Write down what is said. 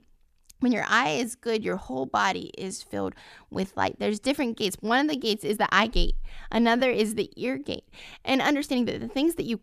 When your eye is good, your whole body is filled with light. There's different gates. One of the gates is the eye gate, another is the ear gate. And understanding that the things that you